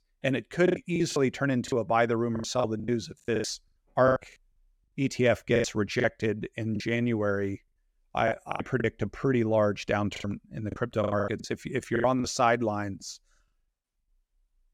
and it could easily turn into a buy the rumor, sell the news. If this ARC ETF gets rejected in January, I, I predict a pretty large downturn in the crypto markets. If, if you're on the sidelines,